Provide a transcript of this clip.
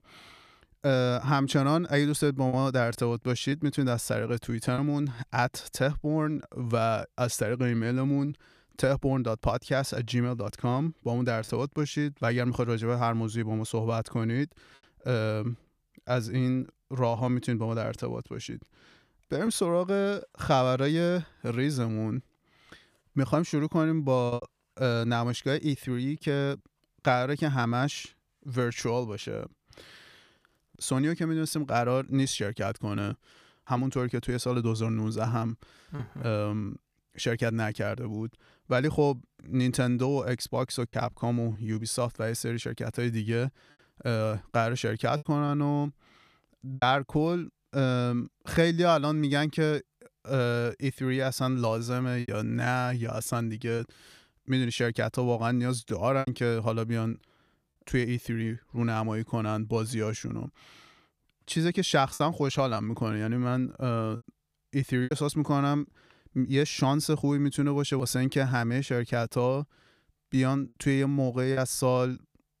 همچنان اگه دوست با ما در ارتباط باشید میتونید از طریق توییترمون و از طریق ایمیلمون تهبورن.پادکست با ما در ارتباط باشید و اگر میخواید راجبه هر موضوعی با ما صحبت کنید از این راه ها میتونید با ما در ارتباط باشید بریم سراغ خبرای ریزمون میخوایم شروع کنیم با نمایشگاه E3 که قراره که همش ورچوال باشه سونیو که میدونستیم قرار نیست شرکت کنه همونطور که توی سال 2019 هم شرکت نکرده بود ولی خب نینتندو و اکس باکس و کپکام و یوبی سافت و یه سری شرکت های دیگه قرار شرکت کنن و در کل خیلی الان میگن که ایتری اصلا لازمه یا نه یا اصلا دیگه میدونی شرکت ها واقعا نیاز دارن که حالا بیان توی ایتری رو نمایی کنن بازی هاشونو چیزه که شخصا خوشحالم میکنه یعنی من ایتری احساس میکنم یه شانس خوبی میتونه باشه واسه اینکه همه شرکت ها بیان توی یه موقعی از سال